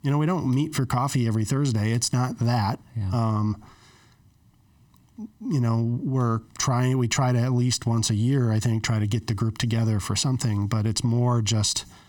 you know we don't meet for coffee every Thursday. It's not that yeah. um, you know we're trying, We try to at least once a year. I think try to get the group together for something. But it's more just